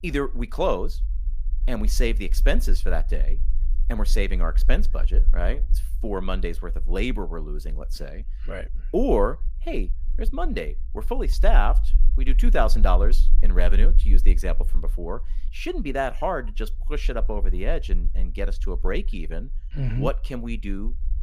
either we close and we save the expenses for that day and we're saving our expense budget right it's four mondays worth of labor we're losing let's say right or hey there's monday we're fully staffed we do $2000 in revenue to use the example from before shouldn't be that hard to just push it up over the edge and and get us to a break even mm-hmm. what can we do